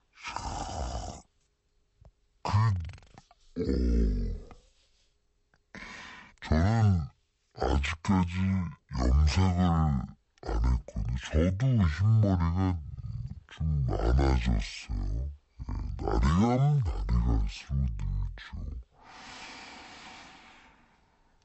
그 어. 저는 아직까지 염색을 안 했거든요. 저도 흰 머리가 좀 많아졌어요. 날이 가면 날이 갈수록 늘죠.